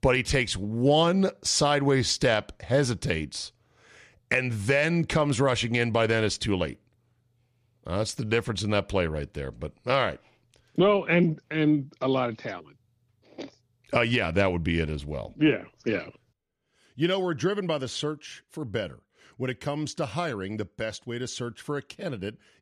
but he takes one sideways step, hesitates, and then comes rushing in. By then, it's too late. Well, that's the difference in that play right there. But all right, well, no, and and a lot of talent. Uh yeah, that would be it as well. Yeah, yeah. You know, we're driven by the search for better. When it comes to hiring, the best way to search for a candidate